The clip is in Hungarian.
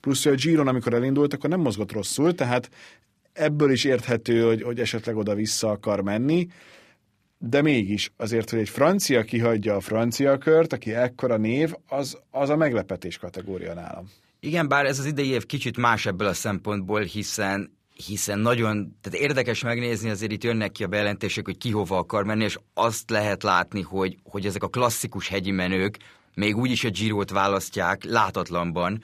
Plusz, hogy a Giron amikor elindult, akkor nem mozgott rosszul, tehát ebből is érthető, hogy, hogy esetleg oda-vissza akar menni, de mégis azért, hogy egy francia kihagyja a francia kört, aki ekkora név, az, az a meglepetés kategória nálam. Igen, bár ez az idei év kicsit más ebből a szempontból, hiszen hiszen nagyon, tehát érdekes megnézni, azért itt jönnek ki a bejelentések, hogy ki hova akar menni, és azt lehet látni, hogy, hogy ezek a klasszikus hegyi menők még úgyis a giro választják látatlanban,